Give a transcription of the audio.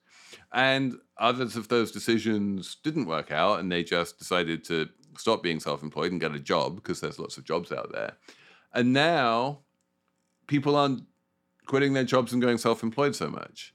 And others of those decisions didn't work out. And they just decided to stop being self employed and get a job because there's lots of jobs out there. And now people aren't quitting their jobs and going self employed so much.